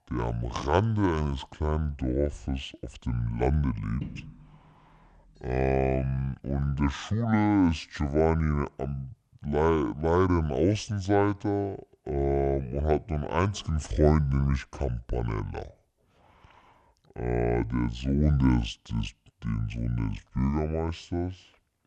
der am Rande eines kleinen Dorfes auf dem Lande lebt. Ähm, und in der Schule ist Giovanni am, li- leider ein Außenseiter ähm, und hat nur einen einzigen Freund, nämlich Campanella, äh, der Sohn des, des, den Sohn des Bürgermeisters.